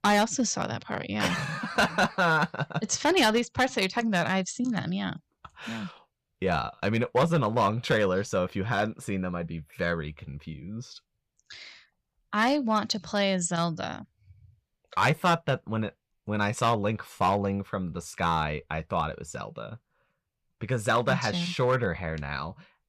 I also saw that part. Yeah. it's funny. All these parts that you're talking about, I've seen them. Yeah. yeah. Yeah. I mean, it wasn't a long trailer. So if you hadn't seen them, I'd be very confused. I want to play a Zelda. I thought that when it, when I saw Link falling from the sky, I thought it was Zelda because Zelda has shorter hair now.